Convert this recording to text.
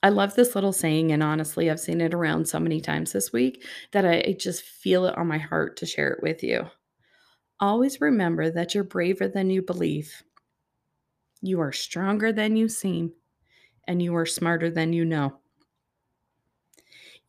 I love this little saying, and honestly, I've seen it around so many times this week that I just feel it on my heart to share it with you. Always remember that you're braver than you believe, you are stronger than you seem, and you are smarter than you know.